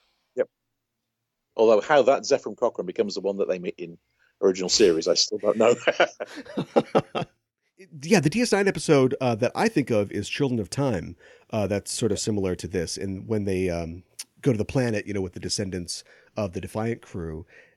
Yep. Although how that Zephyr Cochran becomes the one that they meet in original series, I still don't know. Yeah, the DS9 episode uh, that I think of is Children of Time. Uh, that's sort of similar to this. And when they um, go to the planet, you know, with the descendants of the Defiant crew,